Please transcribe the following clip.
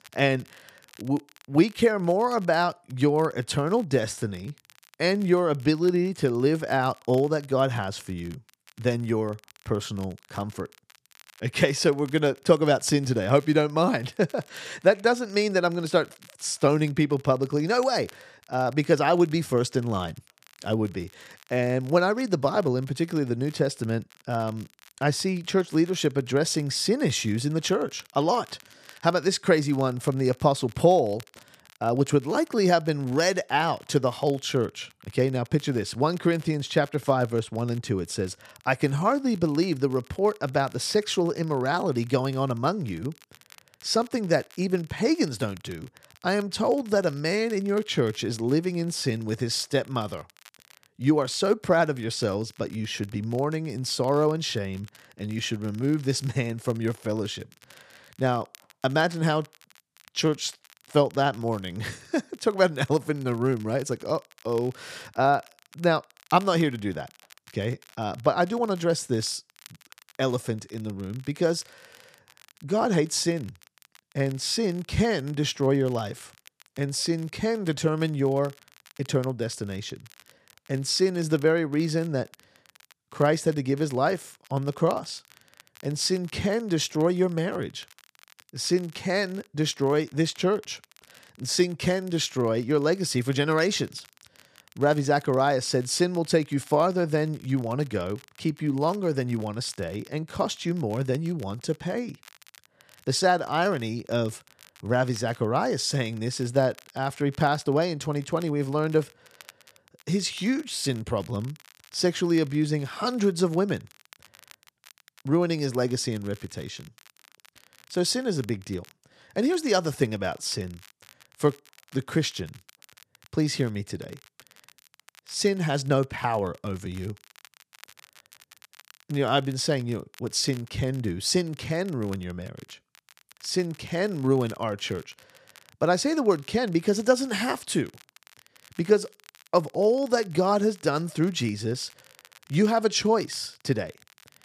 and we care more about your eternal destiny and your ability to live out all that god has for you than your personal comfort okay so we're going to talk about sin today i hope you don't mind that doesn't mean that i'm going to start stoning people publicly no way uh, because i would be first in line i would be and when i read the bible in particularly the new testament um, i see church leadership addressing sin issues in the church a lot how about this crazy one from the apostle paul uh, which would likely have been read out to the whole church okay now picture this 1 corinthians chapter 5 verse 1 and 2 it says i can hardly believe the report about the sexual immorality going on among you something that even pagans don't do i am told that a man in your church is living in sin with his stepmother you are so proud of yourselves but you should be mourning in sorrow and shame and you should remove this man from your fellowship now imagine how church. Felt that morning. Talk about an elephant in the room, right? It's like, oh, oh. Uh, now, I'm not here to do that, okay? Uh, but I do want to address this elephant in the room because God hates sin, and sin can destroy your life, and sin can determine your eternal destination, and sin is the very reason that Christ had to give His life on the cross, and sin can destroy your marriage, sin can destroy this church. Sin can destroy your legacy for generations. Ravi Zacharias said, Sin will take you farther than you want to go, keep you longer than you want to stay, and cost you more than you want to pay. The sad irony of Ravi Zacharias saying this is that after he passed away in 2020, we've learned of his huge sin problem sexually abusing hundreds of women, ruining his legacy and reputation. So, sin is a big deal. And here's the other thing about sin the christian please hear me today sin has no power over you you know i've been saying you know, what sin can do sin can ruin your marriage sin can ruin our church but i say the word can because it doesn't have to because of all that god has done through jesus you have a choice today